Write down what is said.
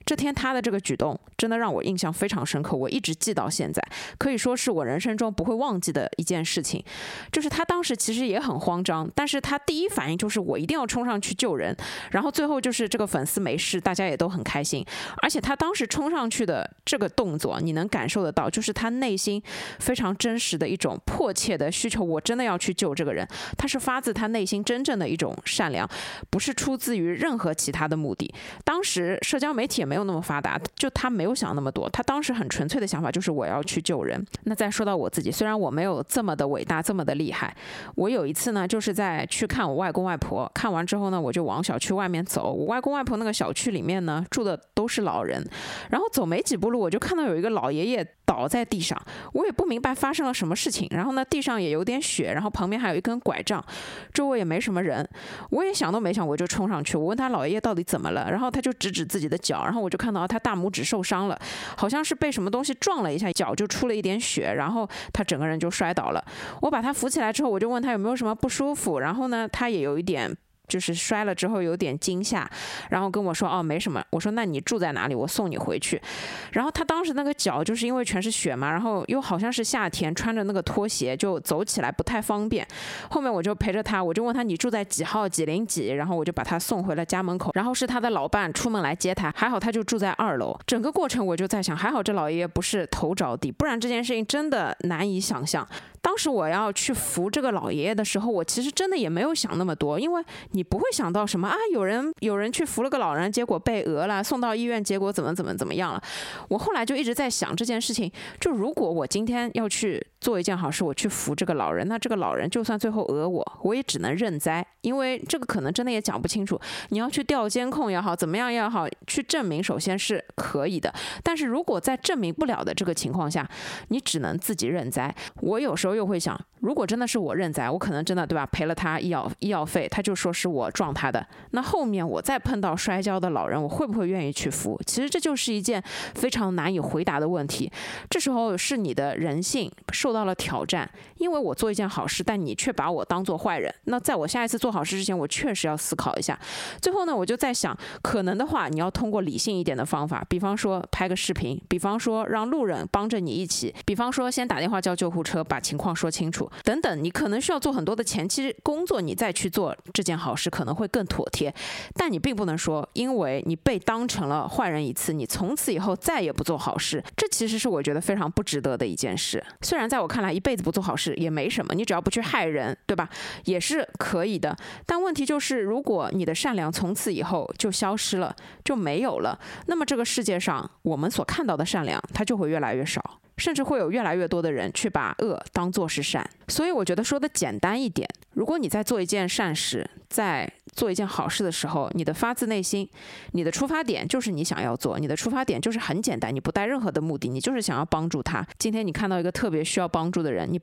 这天他的这个举动真的让我印象非常深刻，我一直记到现在，可以说是我人生中不会忘记的一件事情。就是他当时其实也很慌张，但是他第一反应就是我一定要冲上去救人，然后最后就是这个粉丝没事，大家也都很开心，而且他当时冲上去的这个动作，你能感受得到，就是他内心非常真实的一种迫切的需求，我真的要去救这个人，他是发自他内心真正的一种善良。不是出自于任何其他的目的。当时社交媒体也没有那么发达，就他没有想那么多。他当时很纯粹的想法就是我要去救人。那再说到我自己，虽然我没有这么的伟大，这么的厉害。我有一次呢，就是在去看我外公外婆。看完之后呢，我就往小区外面走。我外公外婆那个小区里面呢，住的都是老人。然后走没几步路，我就看到有一个老爷爷倒在地上。我也不明白发生了什么事情。然后呢，地上也有点血，然后旁边还有一根拐杖，周围也没什么人。我也想都没想，我就冲上去。我问他老爷爷到底怎么了，然后他就指指自己的脚，然后我就看到他大拇指受伤了，好像是被什么东西撞了一下，脚就出了一点血，然后他整个人就摔倒了。我把他扶起来之后，我就问他有没有什么不舒服，然后呢，他也有一点就是摔了之后有点惊吓，然后跟我说哦没什么。我说那你住在哪里？我送你回去。然后他当时那个脚就是因为全是血嘛，然后又好像是夏天穿着那个拖鞋就走起来不太方便。后面我就陪着他，我就问他你住在几号几零几，然后我就把他送回了家门口，然后是他的老伴出门来接他，还好他就住在二楼。整个过程我就在想，还好这老爷爷不是头着地，不然这件事情真的难以想象。当时我要去扶这个老爷爷的时候，我其实真的也没有想那么多，因为你不会想到什么啊，有人有人去扶了个老人，结果被讹了，送到医院，结果怎么怎么怎么样了。我后来就一直在想这件事情，就如果我今天要去做一件好事，我去扶这个老人，那这个老人就算最后讹我，我也只能认栽，因为这个可能真的也讲不清楚。你要去调监控也好，怎么样也好，去证明首先是可以的，但是如果在证明不了的这个情况下，你只能自己认栽。我有时候又会想，如果真的是我认栽，我可能真的对吧，赔了他医药医药费，他就说是我撞他的。那后面我再碰到摔跤的老人，我会不会愿意去扶？其实这就是一件非常难以回答的问题。这时候是你的人性受到了挑战。因为我做一件好事，但你却把我当做坏人，那在我下一次做好事之前，我确实要思考一下。最后呢，我就在想，可能的话，你要通过理性一点的方法，比方说拍个视频，比方说让路人帮着你一起，比方说先打电话叫救护车，把情况说清楚，等等。你可能需要做很多的前期工作，你再去做这件好事可能会更妥帖。但你并不能说，因为你被当成了坏人一次，你从此以后再也不做好事。这其实是我觉得非常不值得的一件事。虽然在我看来，一辈子不做好事。也没什么，你只要不去害人，对吧？也是可以的。但问题就是，如果你的善良从此以后就消失了，就没有了，那么这个世界上我们所看到的善良，它就会越来越少，甚至会有越来越多的人去把恶当做是善。所以我觉得说的简单一点，如果你在做一件善事，在做一件好事的时候，你的发自内心。你的出发点就是你想要做，你的出发点就是很简单，你不带任何的目的，你就是想要帮助他。今天你看到一个特别需要帮助的人，你